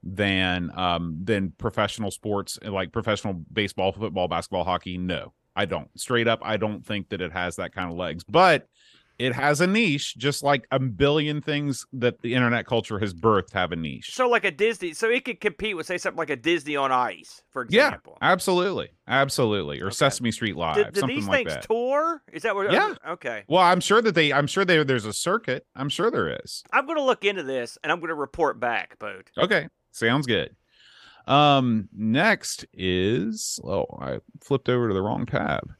than um than professional sports like professional baseball football basketball hockey no i don't straight up i don't think that it has that kind of legs but it has a niche just like a billion things that the internet culture has birthed have a niche. So like a Disney so it could compete with say something like a Disney on Ice, for example. Yeah. Absolutely. Absolutely. Or okay. Sesame Street Live, do, do something like that. These things tour? Is that what, Yeah. okay. Well, I'm sure that they I'm sure they, there's a circuit, I'm sure there is. I'm going to look into this and I'm going to report back, Boat. Okay, sounds good. Um next is, oh, I flipped over to the wrong tab.